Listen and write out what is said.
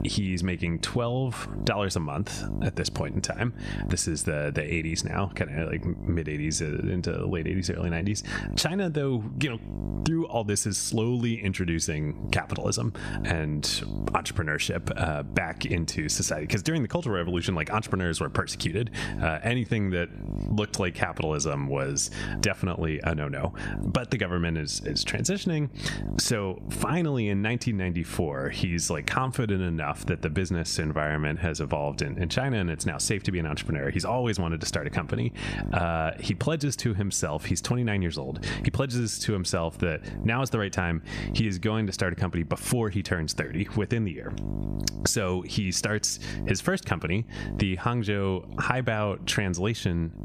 He's making twelve dollars a month at this point in time. This is the the eighties now, kind of like mid eighties into late eighties, early nineties. China though, you know, through all this is slowly introducing capitalism and entrepreneurship uh, back into society because during the Cultural Revolution, like entrepreneurs were persecuted. Uh, anything that Looked like capitalism was definitely a no no, but the government is, is transitioning. So finally, in 1994, he's like confident enough that the business environment has evolved in, in China and it's now safe to be an entrepreneur. He's always wanted to start a company. Uh, he pledges to himself, he's 29 years old, he pledges to himself that now is the right time. He is going to start a company before he turns 30 within the year. So he starts his first company, the Hangzhou Haibao Translation.